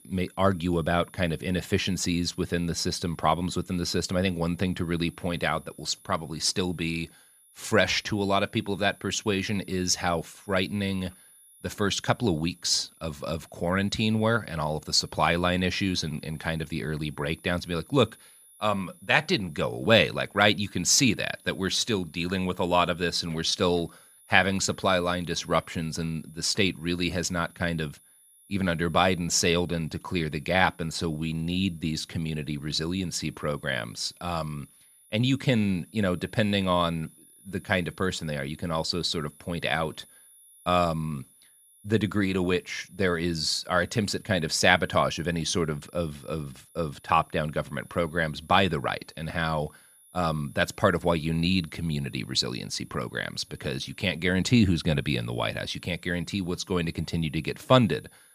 may argue about kind of inefficiencies within the system problems within the system i think one thing to really point out that will probably still be fresh to a lot of people of that persuasion is how frightening the first couple of weeks of, of quarantine were and all of the supply line issues and, and kind of the early breakdowns be like look um, that didn't go away like right you can see that that we're still dealing with a lot of this and we're still having supply line disruptions and the state really has not kind of even under biden sailed in to clear the gap and so we need these community resiliency programs um, and you can you know depending on the kind of person they are you can also sort of point out um, the degree to which there is our attempts at kind of sabotage of any sort of of of, of top down government programs by the right, and how um, that's part of why you need community resiliency programs because you can't guarantee who's going to be in the White House, you can't guarantee what's going to continue to get funded,